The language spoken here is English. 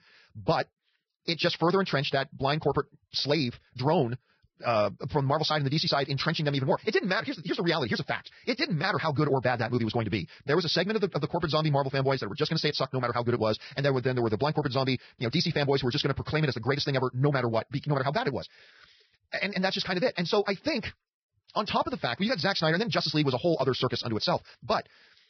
But it just further entrenched that blind corporate slave drone. Uh, from the Marvel side and the DC side, entrenching them even more. It didn't matter. Here's the here's the reality. Here's a fact. It didn't matter how good or bad that movie was going to be. There was a segment of the of the corporate zombie Marvel fanboys that were just going to say it sucked, no matter how good it was. And then then there were the blind corporate zombie, you know, DC fanboys who were just going to proclaim it as the greatest thing ever, no matter what, be, no matter how bad it was. And and that's just kind of it. And so I think. On top of the fact that well, you had Zack Snyder, and then Justice League was a whole other circus unto itself. But